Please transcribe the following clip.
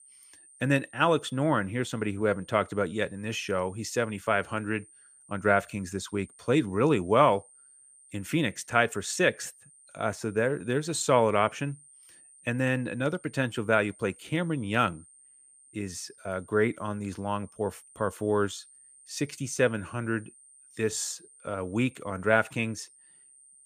And then Alex Noren. Here's somebody who we haven't talked about yet in this show. He's seventy five hundred on DraftKings this week. Played really well in Phoenix, tied for sixth. Uh, so there, there's a solid option. And then another potential value play: Cameron Young is uh, great on these long par fours. Sixty seven hundred this uh, week on DraftKings.